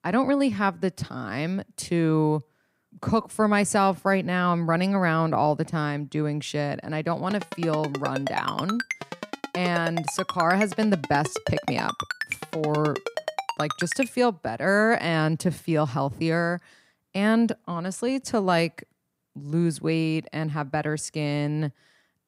I don't really have the time to cook for myself right now. I'm running around all the time doing shit, and I don't want to feel run down. And Saqqara has been the best pick me up for. Like just to feel better and to feel healthier. And honestly, to like lose weight and have better skin